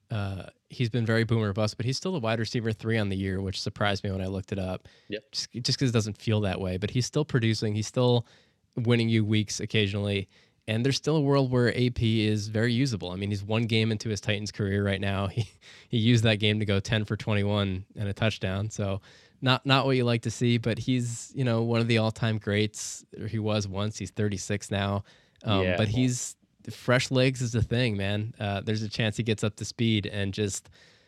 uh, he's been very boomer bust, but he's still the wide receiver three on the year, which surprised me when I looked it up. Yep. Just because it doesn't feel that way. But he's still producing, he's still winning you weeks occasionally. And there's still a world where AP is very usable. I mean, he's one game into his Titans career right now. He he used that game to go 10 for 21 and a touchdown. So, not not what you like to see, but he's you know one of the all-time greats. He was once. He's 36 now, um, yeah. but he's fresh legs is a thing, man. Uh, there's a chance he gets up to speed and just